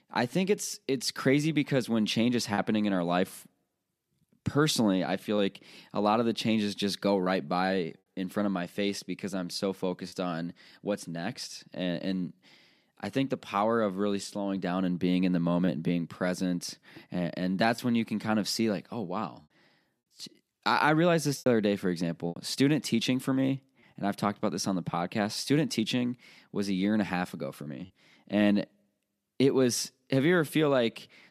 I think it's it's crazy because when change is happening in our life personally I feel like a lot of the changes just go right by in front of my face because I'm so focused on what's next and, and I think the power of really slowing down and being in the moment and being present and, and that's when you can kind of see like oh wow I realized this the other day. For example, student teaching for me, and I've talked about this on the podcast. Student teaching was a year and a half ago for me, and it was. Have you ever feel like